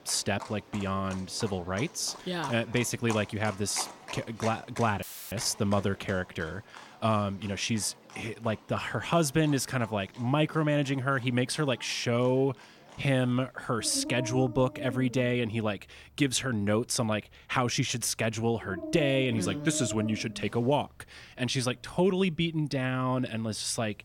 step like beyond civil rights yeah Uh, basically like you have this Gladys the mother character um you know she's like the her husband is kind of like micromanaging her he makes her like show. Him, her schedule book every day, and he like gives her notes on like how she should schedule her day. And he's mm. like, "This is when you should take a walk." And she's like, totally beaten down, and was just like,